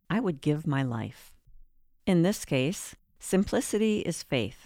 I would give my life. In this case, simplicity is faith,